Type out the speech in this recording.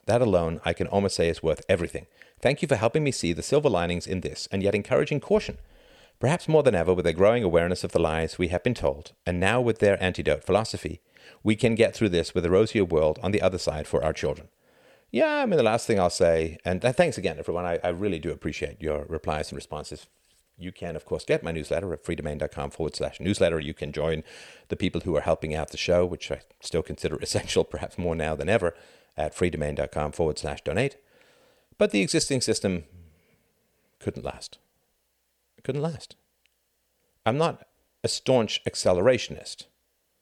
That alone, I can almost say, is worth everything. Thank you for helping me see the silver linings in this and yet encouraging caution. Perhaps more than ever, with a growing awareness of the lies we have been told, and now with their antidote philosophy, we can get through this with a rosier world on the other side for our children. Yeah, I mean, the last thing I'll say, and thanks again, everyone. I, I really do appreciate your replies and responses. You can, of course, get my newsletter at freedomain.com forward slash newsletter. You can join the people who are helping out the show, which I still consider essential, perhaps more now than ever, at freedomain.com forward slash donate. But the existing system couldn't last. Couldn't last. I'm not a staunch accelerationist,